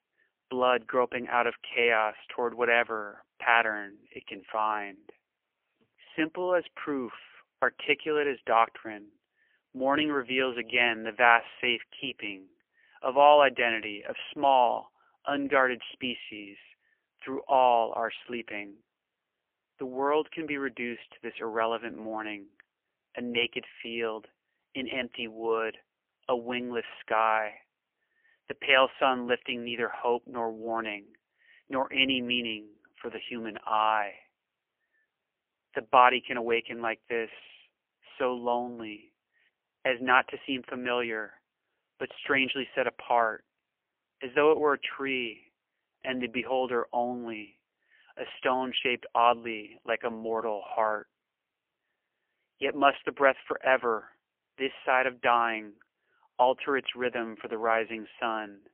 blood groping out of chaos toward whatever pattern it can find. Simple as proof, articulate as doctrine, morning reveals again the vast safe keeping. Of all identity, of small, unguarded species, through all our sleeping. The world can be reduced to this irrelevant morning a naked field, an empty wood, a wingless sky, the pale sun lifting neither hope nor warning, nor any meaning for the human eye. The body can awaken like this, so lonely as not to seem familiar. But strangely set apart, as though it were a tree, and the beholder only, a stone shaped oddly like a mortal heart. Yet must the breath forever, this side of dying, alter its rhythm for the rising sun?